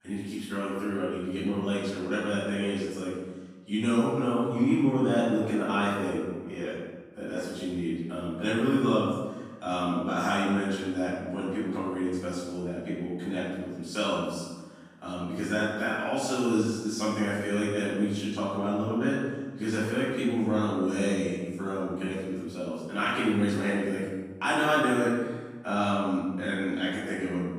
i need to keep scrolling through i need to get more likes or whatever that thing is it's like you know no you need more of that look in the eye thing yeah that, that's yeah. what you need um and i really loved um about how you mentioned that when people come to radiance festival that people connect with themselves um because that that also is, is something i feel like that we should talk about a little bit because i feel like people run away from connecting with themselves and i can even raise my hand and be like i know i do it um and i can think of a